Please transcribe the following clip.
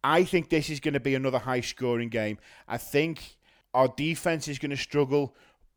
I think this is going to be another high-scoring game. I think our defense is going to struggle,